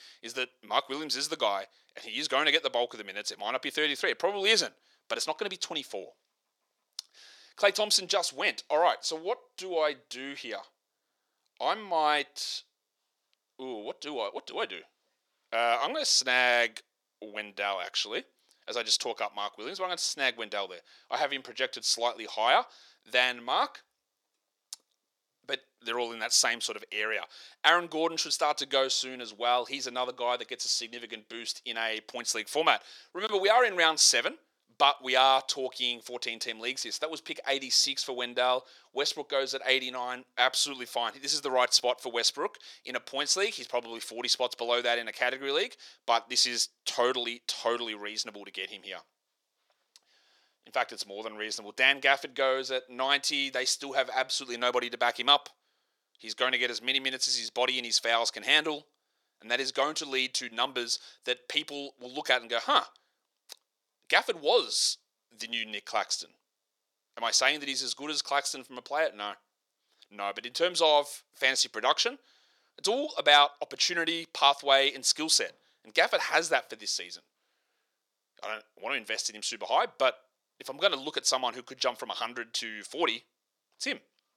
is that Mark Williams is the guy, and he is going to get the bulk of the minutes. It might not be 33; it probably isn't, but it's not going to be 24. Clay Thompson just went. All right. So what do I do here? I might. Ooh, what do I? What do I do? Uh, I'm going to snag Wendell actually, as I just talk up Mark Williams. But I'm going to snag Wendell there. I have him projected slightly higher than Mark. But they're all in that same sort of area. Aaron Gordon should start to go soon as well. He's another guy that gets a significant boost in a points league format. Remember, we are in round seven, but we are talking 14 team leagues here. That was pick 86 for Wendell. Westbrook goes at 89. Absolutely fine. This is the right spot for Westbrook in a points league. He's probably 40 spots below that in a category league, but this is totally, totally reasonable to get him here. In fact, it's more than reasonable. Dan Gafford goes at 90. They still have absolutely nobody to back him up. He's going to get as many minutes as his body and his fouls can handle. And that is going to lead to numbers that people will look at and go, huh, Gafford was the new Nick Claxton. Am I saying that he's as good as Claxton from a player? No. No. But in terms of fantasy production, it's all about opportunity, pathway, and skill set. And Gafford has that for this season. I don't want to invest in him super high, but. If I'm going to look at someone who could jump from 100 to 40, it's him.